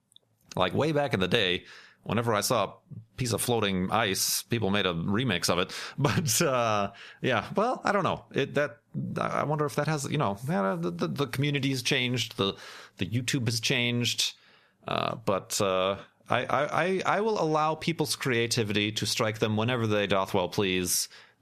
Like way back in the day, whenever I saw a piece of floating ice, people made a remix of it. But uh, yeah, well, I don't know it that. I wonder if that has, you know, the, the, the community has changed, the, the YouTube has changed, uh, but uh, I, I, I will allow people's creativity to strike them whenever they doth well please.